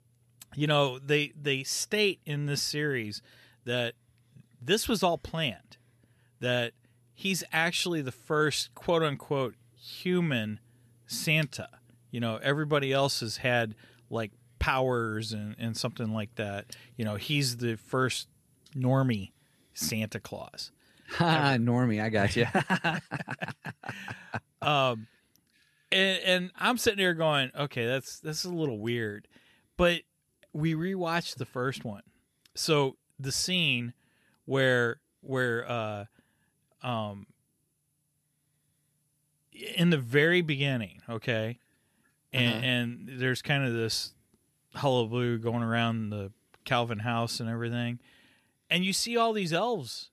you know, they, they state in this series that this was all planned. That he's actually the first, quote unquote, human Santa. You know, everybody else has had, like, powers and, and something like that. You know, he's the first normie Santa Claus. Ha, Normie, I got you. um and, and I'm sitting here going, okay, that's, that's a little weird. But we rewatched the first one. So the scene where where uh, um in the very beginning, okay? And, uh-huh. and there's kind of this hullabaloo going around the Calvin house and everything. And you see all these elves.